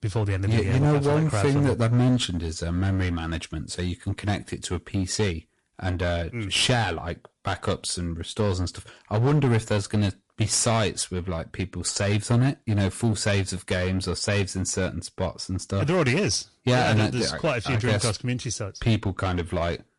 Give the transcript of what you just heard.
before the end of the yeah, year you know one that thing that they've mentioned is uh, memory management so you can connect it to a pc and uh, mm. share like backups and restores and stuff i wonder if there's going to be sites with like people saves on it you know full saves of games or saves in certain spots and stuff there already is yeah, yeah and there's I, quite a few I dreamcast community sites so people kind of like